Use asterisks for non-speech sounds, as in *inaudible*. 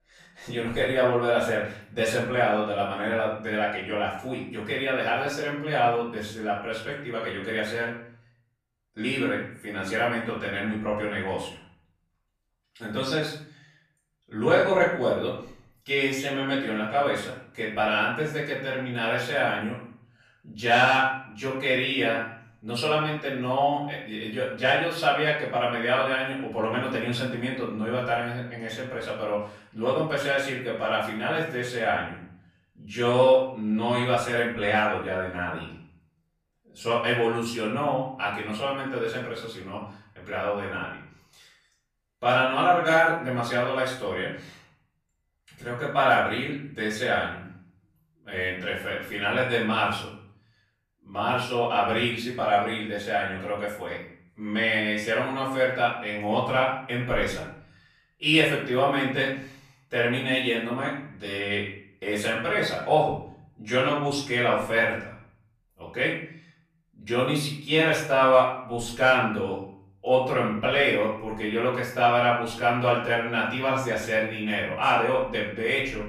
*laughs* yo no quería volver a ser desempleado de la manera de la que yo la fui. Yo quería dejar de ser empleado desde la perspectiva que yo quería ser libre financieramente o tener mi propio negocio. Entonces, luego recuerdo que se me metió en la cabeza que para antes de que terminara ese año. Ya yo quería, no solamente no, eh, yo, ya yo sabía que para mediados de año, o por lo menos tenía un sentimiento, no iba a estar en, en esa empresa, pero luego empecé a decir que para finales de ese año yo no iba a ser empleado ya de nadie. Eso evolucionó a que no solamente de esa empresa, sino empleado de nadie. Para no alargar demasiado la historia, creo que para abril de ese año, eh, entre fe- finales de marzo, marzo, abril, sí, para abril de ese año creo que fue, me hicieron una oferta en otra empresa y efectivamente terminé yéndome de esa empresa. Ojo, yo no busqué la oferta, ¿ok? Yo ni siquiera estaba buscando otro empleo porque yo lo que estaba era buscando alternativas de hacer dinero. Ah, de, de, de hecho,